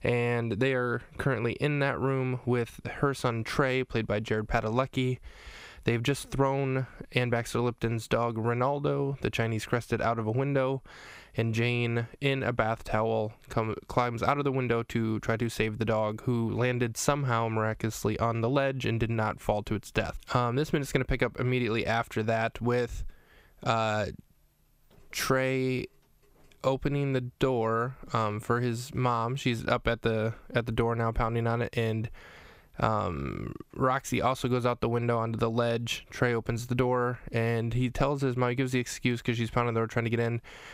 and they are currently in that room with her son Trey, played by Jared Padalecki. They've just thrown and Baxter Lipton's dog Ronaldo the Chinese crested out of a window and Jane in a bath towel come, climbs out of the window to try to save the dog who landed somehow miraculously on the ledge and did not fall to its death um, this man is going to pick up immediately after that with uh Trey opening the door um, for his mom she's up at the at the door now pounding on it and um Roxy also goes out the window onto the ledge. Trey opens the door and he tells his mom, he gives the excuse because she's found out they trying to get in,